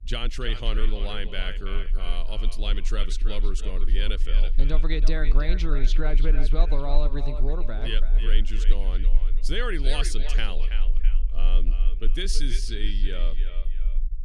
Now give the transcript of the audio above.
John Trey Hunter, the linebacker. Uh, offensive lineman Travis Glover has gone to the NFL. And don't forget, Darren Granger has graduated as well. They're all everything quarterback. Yep, Granger's gone. So they already lost some talent. Um, but this is a,